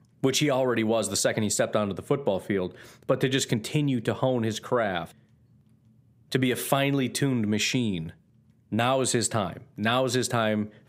which he already was the second he stepped onto the football field, but to just continue to hone his craft. To be a finely tuned machine, now is his time. Now is his time